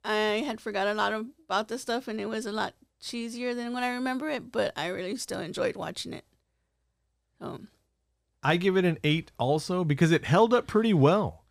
I had forgot a lot about the stuff, and it was a lot cheesier than when I remember it. But I really still enjoyed watching it. Um I give it an eight also, because it held up pretty well